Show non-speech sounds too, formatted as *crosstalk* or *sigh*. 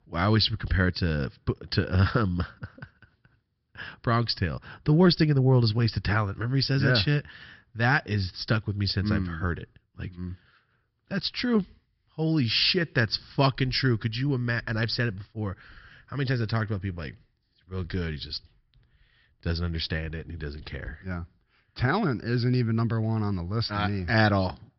why well, I always compare it to, to um *laughs* Bronx Tale. The worst thing in the world is waste of talent. Remember, he says yeah. that shit? That is stuck with me since mm. I've heard it. Like, mm-hmm. that's true. Holy shit, that's fucking true. Could you imagine and I've said it before, how many times I talked about people like he's real good, he just doesn't understand it and he doesn't care. Yeah. Talent isn't even number one on the list me. at all.